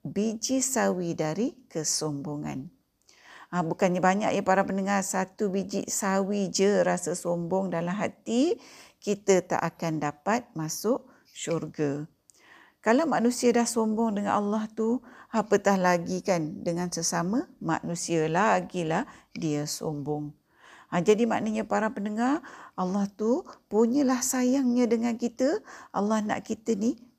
biji sawi dari kesombongan. Ha, bukannya banyak ya para pendengar, satu biji sawi je rasa sombong dalam hati, kita tak akan dapat masuk syurga. Kalau manusia dah sombong dengan Allah tu, apatah lagi kan dengan sesama manusia, lagilah dia sombong. Ha, jadi maknanya para pendengar, Allah tu punyalah sayangnya dengan kita. Allah nak kita ni